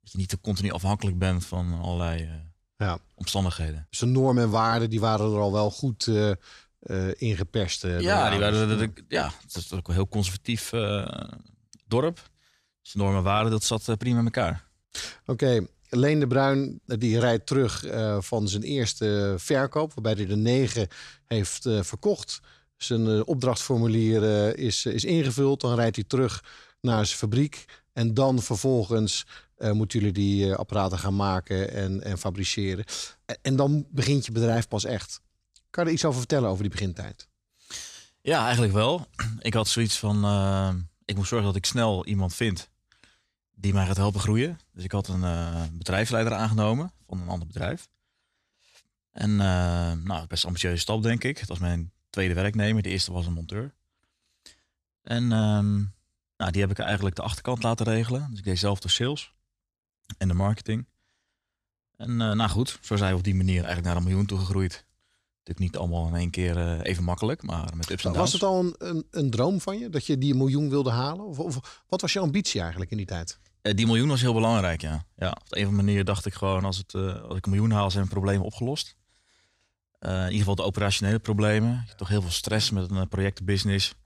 Dat ja. je niet te continu afhankelijk bent van allerlei uh, ja. omstandigheden. Dus de normen en waarden die waren er al wel goed ingeperst. Ja, dat is ook een heel conservatief uh, dorp. Dus de normen en waarden, dat zat uh, prima met elkaar. Oké, okay. Leen de Bruin, die rijdt terug uh, van zijn eerste verkoop, waarbij hij de negen heeft uh, verkocht. Zijn opdrachtformulier is, is ingevuld. Dan rijdt hij terug naar zijn fabriek. En dan vervolgens uh, moeten jullie die apparaten gaan maken en, en fabriceren. En dan begint je bedrijf pas echt. Kan er iets over vertellen over die begintijd? Ja, eigenlijk wel. Ik had zoiets van: uh, Ik moet zorgen dat ik snel iemand vind. die mij gaat helpen groeien. Dus ik had een uh, bedrijfsleider aangenomen. van een ander bedrijf. En uh, nou, best een ambitieuze stap, denk ik. Dat was mijn. Tweede werknemer, de eerste was een monteur. En uh, nou, die heb ik eigenlijk de achterkant laten regelen. Dus ik deed zelf de sales en de marketing. En uh, nou goed, zo zijn we op die manier eigenlijk naar een miljoen toe gegroeid. Natuurlijk niet allemaal in één keer even makkelijk, maar met ups en downs. Was het al een, een, een droom van je dat je die miljoen wilde halen? Of, of wat was je ambitie eigenlijk in die tijd? Uh, die miljoen was heel belangrijk, ja. ja op de een of andere manier dacht ik gewoon als, het, uh, als ik een miljoen haal, zijn mijn problemen opgelost. Uh, in ieder geval de operationele problemen. Toch ja. heel veel stress met een projectenbusiness.